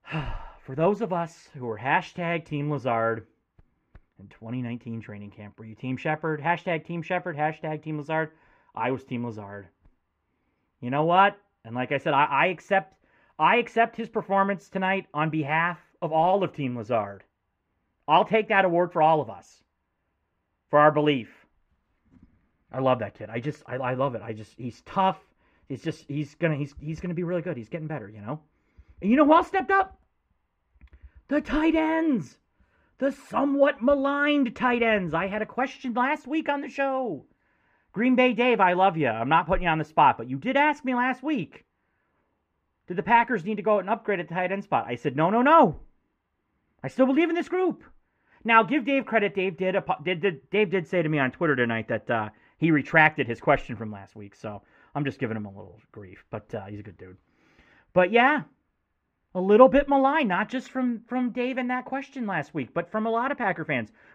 for those of us who are hashtag Team Lazard and 2019 training camp were you Team Shepard? Hashtag Team Shepherd, hashtag Team Lazard. I was Team Lazard. You know what? And like I said, I, I accept I accept his performance tonight on behalf of all of Team Lazard. I'll take that award for all of us. For our belief. I love that kid. I just I, I love it. I just he's tough. It's just he's going he's he's going to be really good. He's getting better, you know. And you know who else stepped up? The tight ends. The somewhat maligned tight ends. I had a question last week on the show. Green Bay Dave, I love you. I'm not putting you on the spot, but you did ask me last week. Did the Packers need to go out and upgrade a tight end spot? I said no, no, no. I still believe in this group. Now, give Dave credit. Dave did a did, did Dave did say to me on Twitter tonight that uh he retracted his question from last week so i'm just giving him a little grief but uh, he's a good dude but yeah a little bit maligned not just from from dave and that question last week but from a lot of packer fans